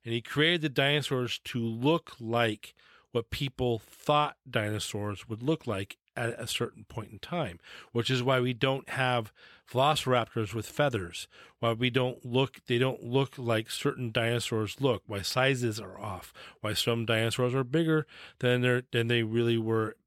And he created the dinosaurs to look like what people thought dinosaurs would look like. At a certain point in time, which is why we don't have velociraptors with feathers, why we don't look—they don't look like certain dinosaurs look. Why sizes are off? Why some dinosaurs are bigger than than they really were